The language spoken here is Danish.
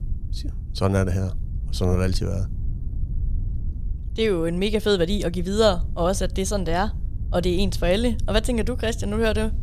Sådan er det her, og sådan har det altid været. Det er jo en mega fed værdi at give videre, og også at det er sådan, det er, og det er ens for alle. Og hvad tænker du, Christian, nu hører du